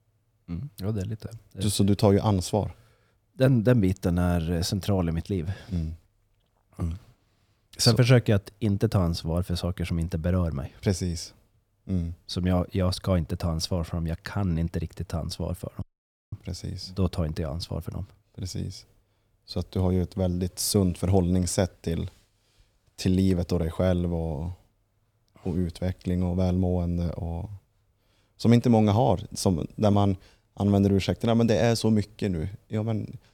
Så du tar ju ansvar? Den, den biten är central i mitt liv. Mm. Mm. Sen så. försöker jag att inte ta ansvar för saker som inte berör mig. Precis. Mm. som jag, jag ska inte ta ansvar för Om jag kan inte riktigt ta ansvar för dem. Precis. Då tar inte jag ansvar för dem. Precis. Så att du har ju ett väldigt sunt förhållningssätt till, till livet och dig själv och, och utveckling och välmående. Och som inte många har, som, där man använder ursäkterna. Men det är så mycket nu. Ja, men